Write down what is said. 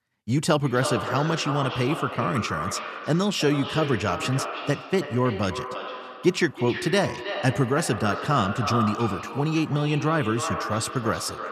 You tell Progressive how much you want to pay for car insurance, and they'll show you coverage options that fit your budget. Get your quote today at progressive.com to join the over 28 million drivers who trust Progressive.